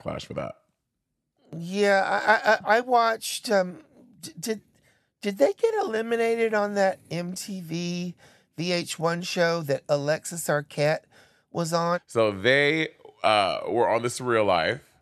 for that yeah i i i watched um, did did they get eliminated on that mtv VH1 show that Alexis Arquette was on. So they uh, were on the Surreal Life,